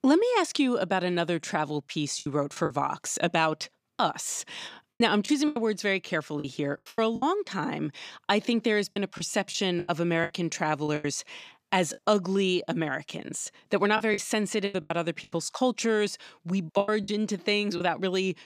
Let me ask you about another travel piece you wrote for Vox about us. Now, I'm choosing my words very carefully here. For a long time, I think there has been a perception of American travelers as ugly Americans, that we're not very sensitive about other people's cultures. We barge into things without really